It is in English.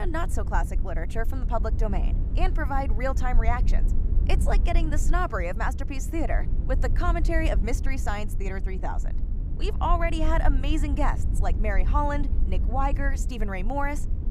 not so classic literature from the public domain and provide real-time reactions it's like getting the snobbery of masterpiece theater with the commentary of mystery science theater 3000 we've already had amazing guests like mary holland nick weiger stephen ray morris